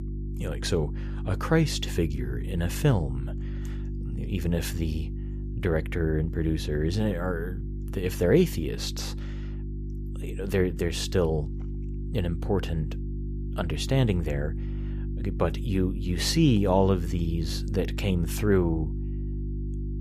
know, like so a Christ figure in a film, even if the director and producers are if they're atheists, you know, there's still an important understanding there. but you you see all of these that came through,